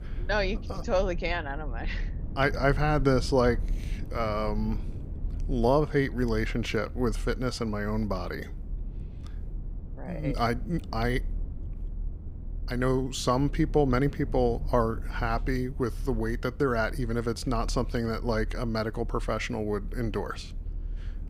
No, you uh, totally can. I don't mind. I, I've had this like um, love hate relationship with fitness and my own body. Right. I, I I know some people many people are happy with the weight that they're at even if it's not something that like a medical professional would endorse